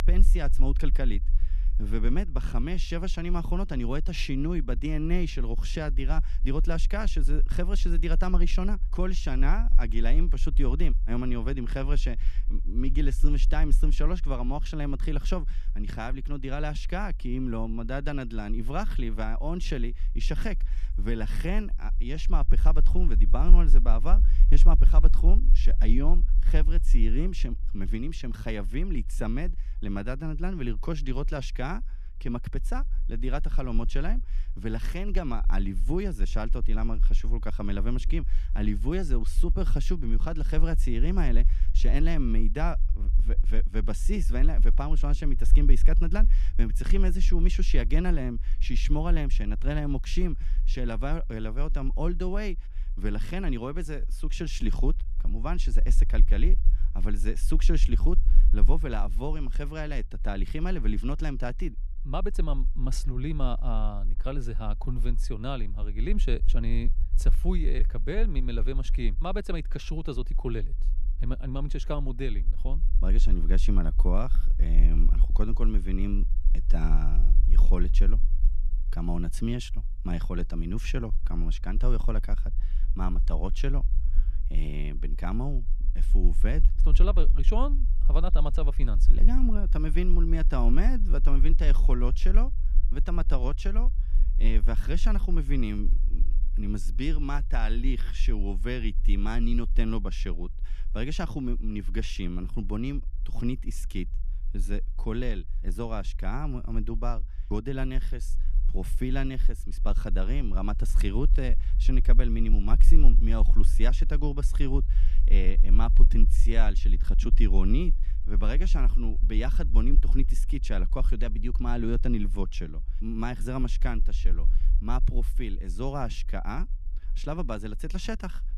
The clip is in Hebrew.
פנסיה עצמאות כלכלית. ובאמת, בחמש, שבע שנים האחרונות אני רואה את השינוי ב-DNA של רוכשי הדירה, דירות להשקעה, שזה חבר'ה שזה דירתם הראשונה. כל שנה הגילאים פשוט יורדים. היום אני עובד עם חבר'ה שמגיל 22-23 כבר המוח שלהם מתחיל לחשוב, אני חייב לקנות דירה להשקעה, כי אם לא, מדד הנדל"ן יברח לי וההון שלי יישחק. ולכן, יש מהפכה בתחום, ודיברנו על זה בעבר, יש מהפכה בתחום, שהיום חבר'ה צעירים שמבינים שהם חייבים להצע... למדד הנדל"ן ולרכוש דירות להשקעה כמקפצה לדירת החלומות שלהם. ולכן גם ה- הליווי הזה, שאלת אותי למה חשוב לו ככה מלווה משקיעים, הליווי הזה הוא סופר חשוב במיוחד לחבר'ה הצעירים האלה, שאין להם מידע ו- ו- ו- ו- ובסיס, לה- ופעם ראשונה שהם מתעסקים בעסקת נדל"ן, והם צריכים איזשהו מישהו שיגן עליהם, שישמור עליהם, שנטרל להם מוקשים, שילווה אותם all the way, ולכן אני רואה בזה סוג של שליחות, כמובן שזה עסק כלכלי. אבל זה סוג של שליחות לבוא ולעבור עם החבר'ה האלה את התהליכים האלה ולבנות להם את העתיד. מה בעצם המסלולים הנקרא ה- לזה הקונבנציונליים הרגילים ש- שאני צפוי לקבל ממלווה משקיעים? מה בעצם ההתקשרות הזאת היא כוללת? אני, אני מאמין שיש כמה מודלים, נכון? ברגע שאני נפגש עם הלקוח, אנחנו קודם כל מבינים את היכולת שלו, כמה הון עצמי יש לו, מה יכולת המינוף שלו, כמה משכנתה הוא יכול לקחת, מה המטרות שלו. Eh, בן כמה הוא, איפה הוא עובד. זאת אומרת, שלב ראשון, הבנת המצב הפיננסי. לגמרי, אתה מבין מול מי אתה עומד, ואתה מבין את היכולות שלו, ואת המטרות שלו, eh, ואחרי שאנחנו מבינים, אני מסביר מה התהליך שהוא עובר איתי, מה אני נותן לו בשירות, ברגע שאנחנו נפגשים, אנחנו בונים תוכנית עסקית, שזה כולל אזור ההשקעה המדובר, גודל הנכס. פרופיל הנכס, מספר חדרים, רמת השכירות שנקבל מינימום מקסימום, מי האוכלוסייה שתגור בשכירות, מה הפוטנציאל של התחדשות עירונית, וברגע שאנחנו ביחד בונים תוכנית עסקית שהלקוח יודע בדיוק מה העלויות הנלוות שלו, מה החזר המשכנתה שלו, מה הפרופיל, אזור ההשקעה, השלב הבא זה לצאת לשטח.